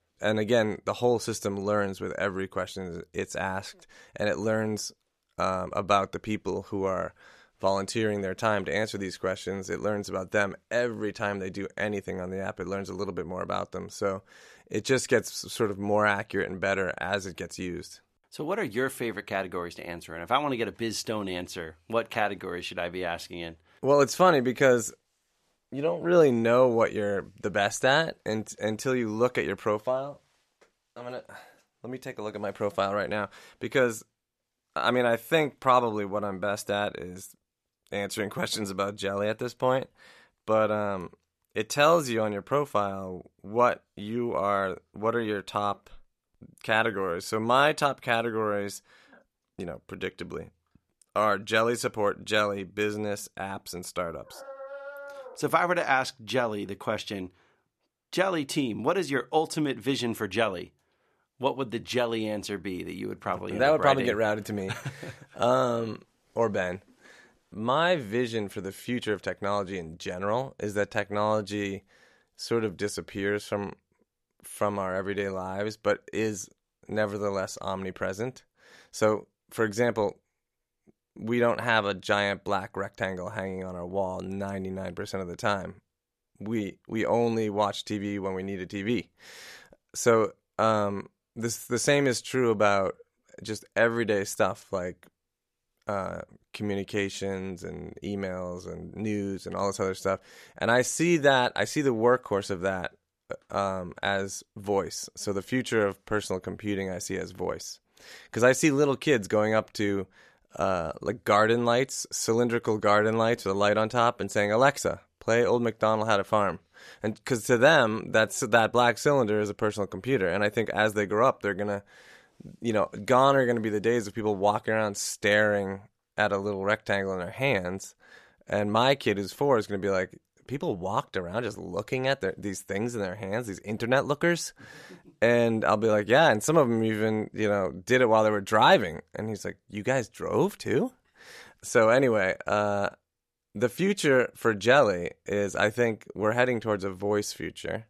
and again, the whole system learns with every question it's asked. And it learns um, about the people who are volunteering their time to answer these questions. It learns about them every time they do anything on the app. It learns a little bit more about them. So it just gets sort of more accurate and better as it gets used. So, what are your favorite categories to answer in? If I want to get a Biz Stone answer, what category should I be asking in? Well, it's funny because. You don't really know what you're the best at and, until you look at your profile I'm gonna let me take a look at my profile right now because I mean I think probably what I'm best at is answering questions about jelly at this point, but um, it tells you on your profile what you are what are your top categories. So my top categories, you know predictably, are jelly support, jelly, business apps and startups so if i were to ask jelly the question jelly team what is your ultimate vision for jelly what would the jelly answer be that you would probably that would writing? probably get routed to me um or ben my vision for the future of technology in general is that technology sort of disappears from from our everyday lives but is nevertheless omnipresent so for example we don't have a giant black rectangle hanging on our wall ninety nine percent of the time. We we only watch TV when we need a TV. So um, this the same is true about just everyday stuff like uh, communications and emails and news and all this other stuff. And I see that I see the workhorse of that um, as voice. So the future of personal computing I see as voice because I see little kids going up to. Uh, like garden lights, cylindrical garden lights with a light on top and saying, Alexa, play old McDonald had a farm. And cause to them, that's that black cylinder is a personal computer. And I think as they grow up, they're gonna, you know, gone are gonna be the days of people walking around staring at a little rectangle in their hands. And my kid who's four is gonna be like, people walked around just looking at their, these things in their hands these internet lookers and i'll be like yeah and some of them even you know did it while they were driving and he's like you guys drove too so anyway uh the future for jelly is i think we're heading towards a voice future